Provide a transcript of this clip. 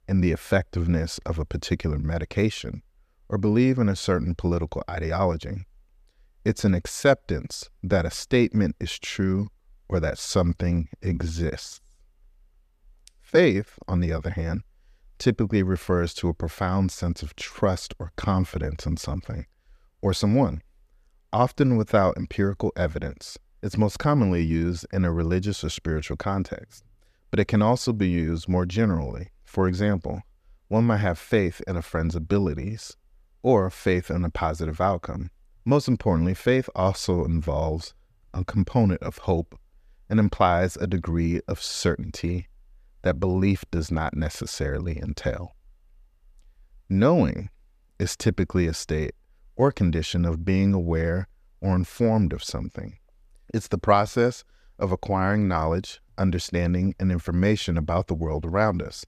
in the effectiveness of a particular medication, or believe in a certain political ideology. It's an acceptance that a statement is true or that something exists. Faith, on the other hand, typically refers to a profound sense of trust or confidence in something or someone. Often without empirical evidence, it's most commonly used in a religious or spiritual context. But it can also be used more generally. For example, one might have faith in a friend's abilities or faith in a positive outcome. Most importantly, faith also involves a component of hope and implies a degree of certainty that belief does not necessarily entail. Knowing is typically a state or condition of being aware or informed of something, it's the process of acquiring knowledge. Understanding and information about the world around us.